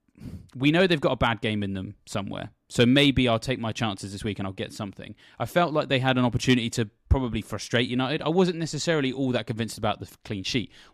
we know they've got a bad game in them somewhere so maybe I'll take my chances this week and I'll get something I felt like they had an opportunity to probably frustrate United I wasn't necessarily all that convinced about the clean sheet